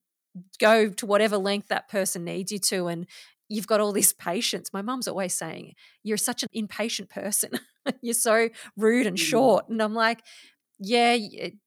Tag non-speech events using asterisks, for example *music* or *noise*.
go to whatever length that person needs you to and you've got all this patience my mum's always saying you're such an impatient person *laughs* you're so rude and short and i'm like yeah